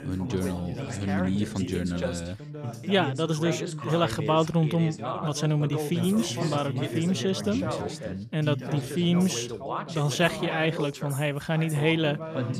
hun journal, hun manier van journalen. Ja, dat is dus heel erg gebouwd rondom wat zij noemen die themes. Vandaar ook de theme system. Theme system. En dat die themes, dan zeg je eigenlijk van hé, hey, we gaan niet hele